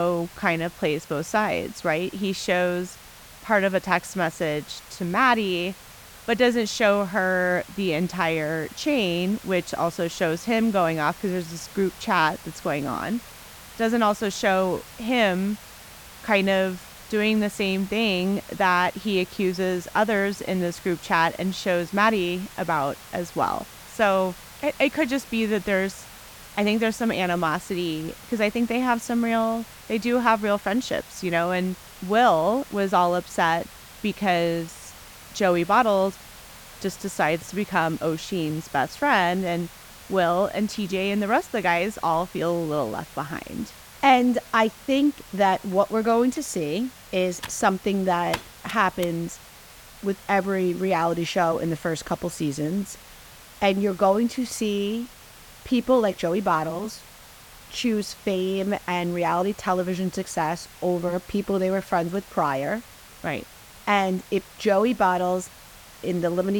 kind of plays both sides right he shows part of a text message to maddie but doesn't show her the entire chain which also shows him going off because there's this group chat that's going on doesn't also show him kind of doing the same thing that he accuses others in this group chat and shows maddie about as well so it, it could just be that there's I think there's some animosity cuz I think they have some real they do have real friendships, you know, and Will was all upset because Joey Bottles just decides to become O'Sheen's best friend and Will and TJ and the rest of the guys all feel a little left behind. And I think that what we're going to see is something that happens with every reality show in the first couple seasons and you're going to see people like joey bottles choose fame and reality television success over people they were friends with prior right and if joey bottles in the